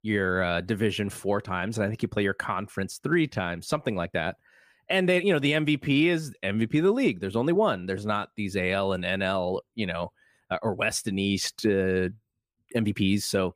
your uh, division four times, and I think you play your conference three times, something like that and they you know the MVP is MVP of the league there's only one there's not these AL and NL you know uh, or west and east uh, MVPs so